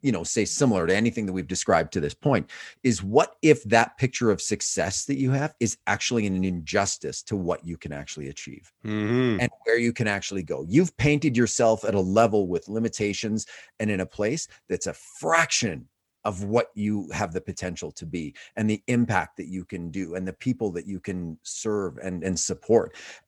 You know, say similar to anything that we've described to this point is what if that picture of success that you have is actually an injustice to what you can actually achieve mm-hmm. and where you can actually go? You've painted yourself at a level with limitations and in a place that's a fraction of what you have the potential to be and the impact that you can do and the people that you can serve and and support